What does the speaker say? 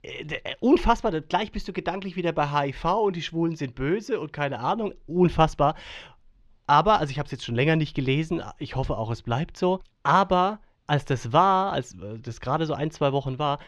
äh, unfassbar, gleich bist du gedanklich wieder bei HIV und die Schwulen sind böse und keine Ahnung. Unfassbar. Aber, also ich habe es jetzt schon länger nicht gelesen, ich hoffe auch es bleibt so. Aber als das war, als das gerade so ein, zwei Wochen war,